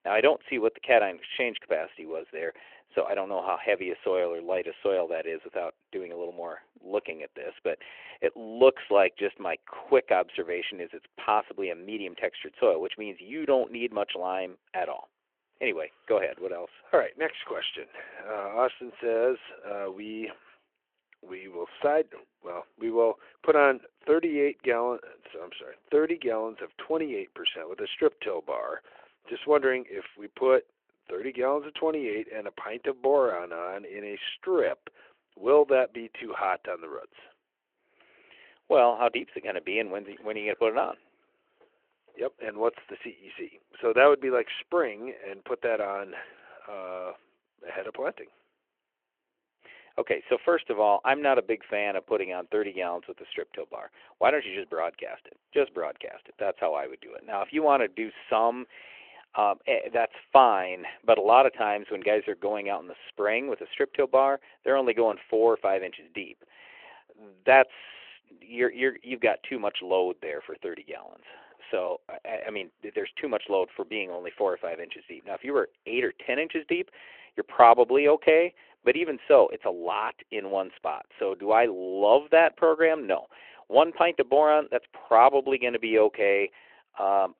now i don't see what the cation exchange capacity was there so i don't know how heavy a soil or light a soil that is without doing a little more looking at this but it looks like just my quick observation is it's possibly a medium textured soil which means you don't need much lime at all Anyway, go ahead. What else? All right. Next question. Uh, Austin says uh, we we will side. Well, we will put on thirty-eight gallon. So I'm sorry, thirty gallons of twenty-eight percent with a strip till bar. Just wondering if we put thirty gallons of twenty-eight and a pint of boron on in a strip, will that be too hot on the roots? Well, how deep is it going to be, and when's it, when are you going to put it on? Yep, and what's the CEC? So that would be like spring and put that on uh, ahead of planting. Okay, so first of all, I'm not a big fan of putting on 30 gallons with a strip till bar. Why don't you just broadcast it? Just broadcast it. That's how I would do it. Now, if you want to do some, um, eh, that's fine. But a lot of times when guys are going out in the spring with a strip till bar, they're only going four or five inches deep. That's you're you're you've got too much load there for thirty gallons. So I, I mean, there's too much load for being only four or five inches deep. Now, if you were eight or ten inches deep, you're probably okay. But even so, it's a lot in one spot. So do I love that program? No, One pint of boron, that's probably gonna be okay. Um,